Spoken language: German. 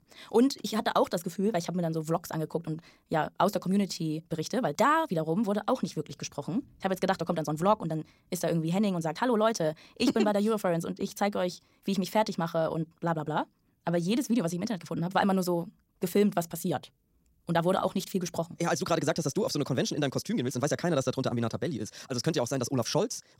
Und ich hatte auch das Gefühl, weil ich habe mir dann so Vlogs angeguckt und ja, aus der Community Berichte, weil da wiederum wurde auch nicht wirklich gesprochen. Ich habe jetzt gedacht, da kommt dann so ein Vlog und dann ist da irgendwie Henning und sagt, hallo Leute, ich bin bei der Euroference und ich zeige euch, wie ich mich fertig mache und bla, bla, bla. Aber jedes Video, was ich im Internet gefunden habe, war immer nur so gefilmt, was passiert. Und da wurde auch nicht viel gesprochen. Ja, als du gerade gesagt hast, dass du auf so eine Convention in deinem Kostüm gehen willst, dann weiß ja keiner, dass da drunter Aminata Belli ist. Also es könnte ja auch sein, dass Olaf Scholz